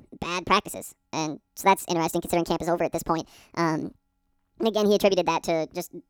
bad practices and so that's interesting considering camp is over at this point um, And again he attributed that to just